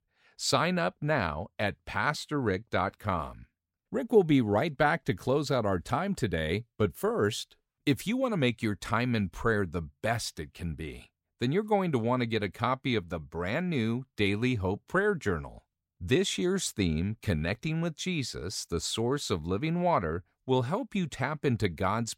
Sign up now at PastorRick.com. Rick will be right back to close out our time today, but first, if you want to make your time in prayer the best it can be, then you're going to want to get a copy of the brand new Daily Hope Prayer Journal. This year's theme, Connecting with Jesus, the Source of Living Water, will help you tap into God's